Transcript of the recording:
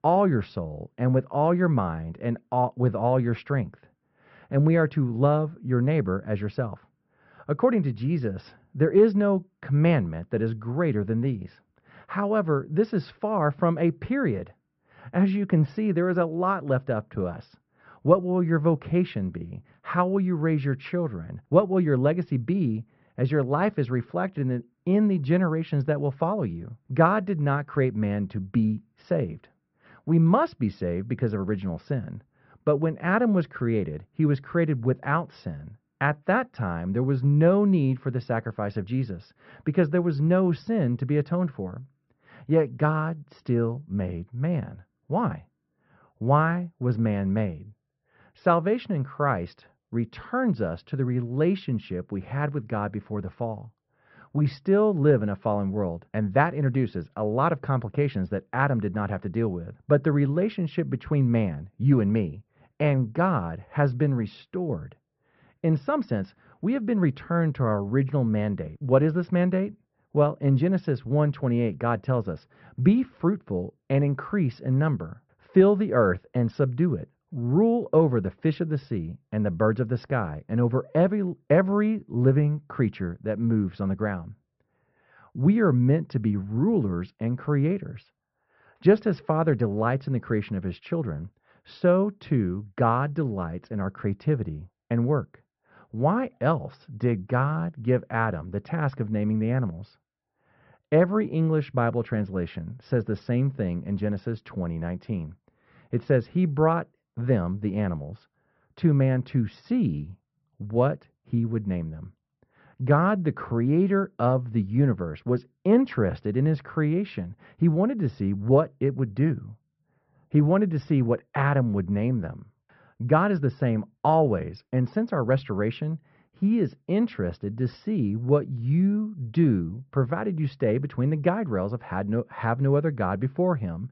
all your soul, and with all your mind, and all, with all your strength. And we are to love your neighbor as yourself. According to Jesus, there is no commandment that is greater than these. However, this is far from a period. As you can see, there is a lot left up to us. What will your vocation be? How will you raise your children? What will your legacy be as your life is reflected in the, in the generations that will follow you? God did not create man to be saved. We must be saved because of original sin. But when Adam was created, he was created without sin. At that time, there was no need for the sacrifice of Jesus because there was no sin to be atoned for. Yet God still made man. Why? Why was man made? Salvation in Christ returns us to the relationship we had with God before the fall. We still live in a fallen world, and that introduces a lot of complications that Adam did not have to deal with. But the relationship between man, you and me, and God has been restored. In some sense, we have been returned to our original mandate. What is this mandate? Well, in Genesis 1:28, God tells us, "Be fruitful and increase in number, fill the earth and subdue it." Rule over the fish of the sea and the birds of the sky and over every every living creature that moves on the ground. We are meant to be rulers and creators. Just as Father delights in the creation of his children, so too God delights in our creativity and work. Why else did God give Adam the task of naming the animals? Every English Bible translation says the same thing in Genesis twenty nineteen. It says He brought them, the animals, to man to see what he would name them. God, the creator of the universe, was interested in his creation. He wanted to see what it would do. He wanted to see what Adam would name them. God is the same always, and since our restoration, he is interested to see what you do, provided you stay between the guide rails of had no, have no other God before him